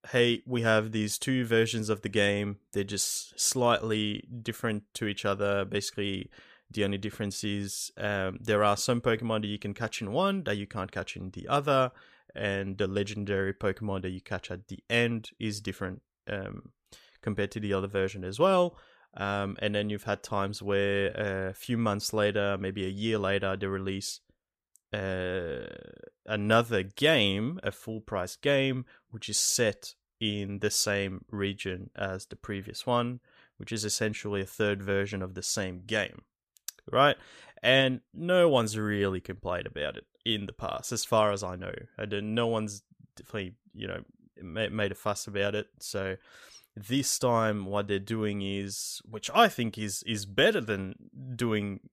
hey, we have these two versions of the game. They're just slightly different to each other, basically. The only difference is um, there are some Pokemon that you can catch in one that you can't catch in the other. And the legendary Pokemon that you catch at the end is different um, compared to the other version as well. Um, and then you've had times where a few months later, maybe a year later, they release uh, another game, a full price game, which is set in the same region as the previous one, which is essentially a third version of the same game right and no one's really complained about it in the past as far as i know and no one's definitely you know made a fuss about it so this time what they're doing is which i think is is better than doing